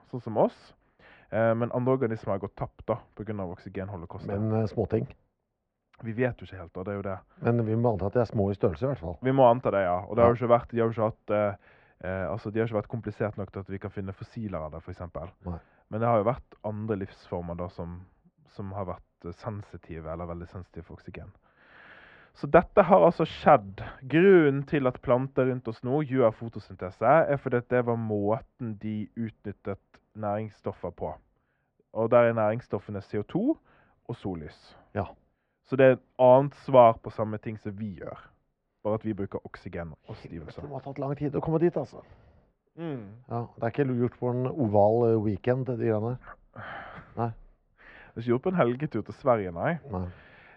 sånn som oss. Uh, men andre organismer har gått tapt pga. oksygenholdekostnad. Men uh, små ting. vi vet jo jo ikke helt, det det er jo det. Men vi må anta at det er små i størrelse, i hvert fall. Vi må anta det, ja. Og det har jo ikke vært, de har jo ikke hatt det. Uh, Eh, altså De har ikke vært komplisert nok til at vi kan finne fossiler av det. Men det har jo vært andre livsformer da som, som har vært sensitive eller veldig sensitive for oksygen. Så dette har altså skjedd. Grunnen til at planter rundt oss nå gjør fotosyntese, er fordi at det var måten de utnyttet næringsstoffer på. Og der er næringsstoffene CO2 og sollys. Ja. Så det er et annet svar på samme ting som vi gjør. Bare at vi bruker oksygen og stivelser. Det må ha tatt lang tid å komme dit, altså. Mm. Ja, det er ikke gjort på en oval weekend, det der. Det er ikke gjort på en helgetur til Sverige, nei. nei. Um,